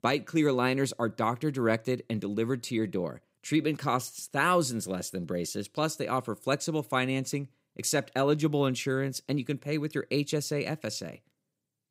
bite clear aligners are doctor directed and delivered to your door treatment costs thousands less than braces plus they offer flexible financing accept eligible insurance and you can pay with your hsa fsa